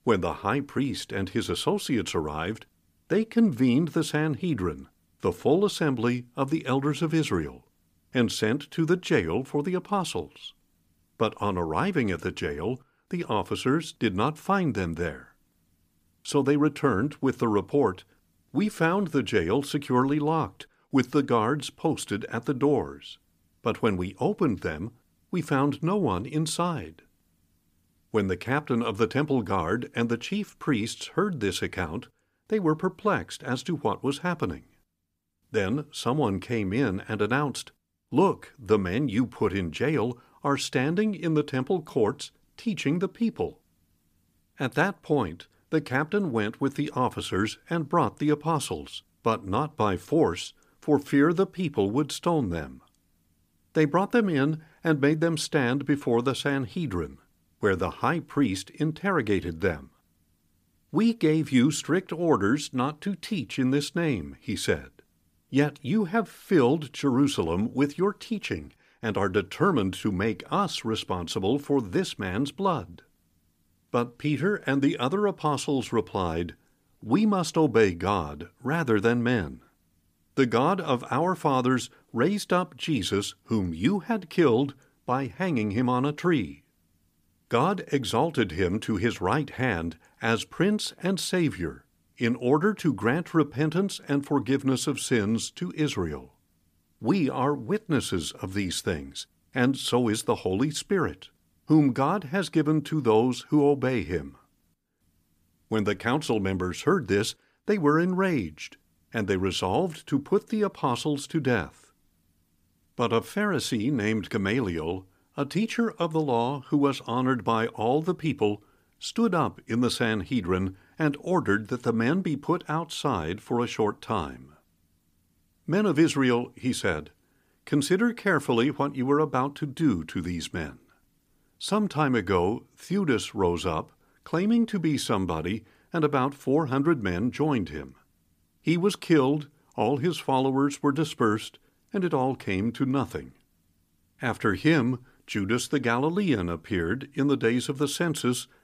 When the high priest and his associates arrived, they convened the Sanhedrin, the full assembly of the elders of Israel, and sent to the jail for the apostles. But on arriving at the jail, the officers did not find them there. So they returned with the report, We found the jail securely locked, with the guards posted at the doors. But when we opened them, we found no one inside. When the captain of the temple guard and the chief priests heard this account, they were perplexed as to what was happening. Then someone came in and announced, Look, the men you put in jail are standing in the temple courts teaching the people. At that point, the captain went with the officers and brought the apostles, but not by force, for fear the people would stone them. They brought them in and made them stand before the Sanhedrin. Where the high priest interrogated them. We gave you strict orders not to teach in this name, he said. Yet you have filled Jerusalem with your teaching and are determined to make us responsible for this man's blood. But Peter and the other apostles replied, We must obey God rather than men. The God of our fathers raised up Jesus, whom you had killed, by hanging him on a tree. God exalted him to his right hand as Prince and Saviour, in order to grant repentance and forgiveness of sins to Israel. We are witnesses of these things, and so is the Holy Spirit, whom God has given to those who obey him. When the council members heard this, they were enraged, and they resolved to put the apostles to death. But a Pharisee named Gamaliel, a teacher of the law who was honored by all the people stood up in the Sanhedrin and ordered that the men be put outside for a short time. Men of Israel, he said, consider carefully what you are about to do to these men. Some time ago, Theudas rose up, claiming to be somebody, and about four hundred men joined him. He was killed, all his followers were dispersed, and it all came to nothing. After him, Judas the Galilean appeared in the days of the census